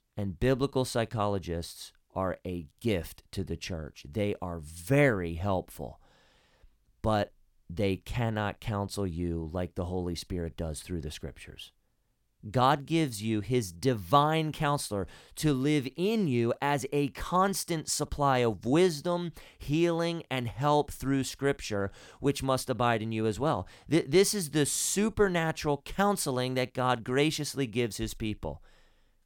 and biblical psychologists are a gift to the church. They are very helpful, but they cannot counsel you like the Holy Spirit does through the scriptures. God gives you his divine counselor to live in you as a constant supply of wisdom, healing, and help through scripture, which must abide in you as well. This is the supernatural counseling that God graciously gives his people.